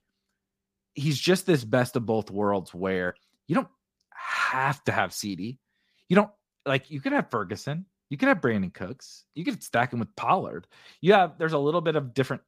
he's just this best of both worlds where you don't have to have CD. You don't like, you could have Ferguson, you could have Brandon Cooks, you could stack him with Pollard. You have, there's a little bit of different